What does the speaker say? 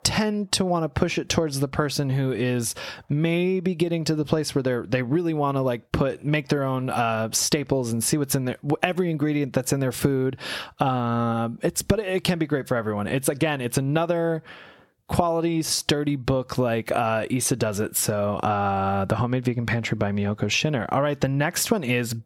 tend to want to push it towards the person who is maybe getting to the place where they they really want to like put make their own uh, staples and see what's in there, every ingredient that's in their food. Uh, it's but it can be great for everyone. It's again, it's another. Quality, sturdy book like uh, Isa does it. So, uh, the Homemade Vegan Pantry by Miyoko Shinner. All right, the next one is